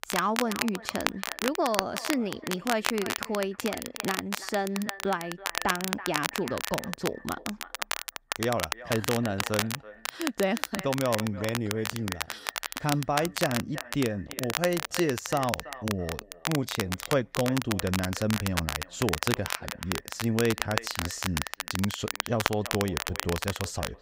想要问玉成，如果是你，你会去推荐男生来当压住的工作吗？不要了，太多男生，对 ，都没有美女会进来。坦白讲一点，我会介绍我目前会攻读的男生朋友来做这个行业，是因为他其实。薪水要说多也不多，要说少也